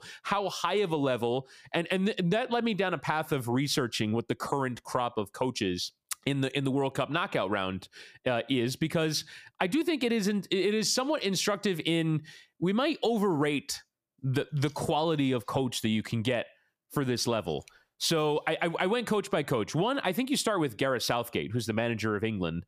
How high of a level? And, and th- that led me down a path of researching what the current crop of coaches in the in the World Cup knockout round uh, is because I do think it is isn't it is somewhat instructive in we might overrate the the quality of coach that you can get for this level. So I I, I went coach by coach. One I think you start with Gareth Southgate who's the manager of England